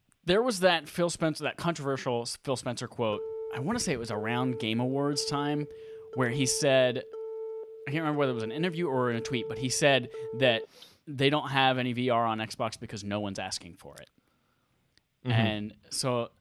There was that Phil Spencer, that controversial Phil Spencer quote. I want to say it was around Game Awards time where he said, I can't remember whether it was an interview or in a tweet, but he said that they don't have any VR on Xbox because no one's asking for it. And so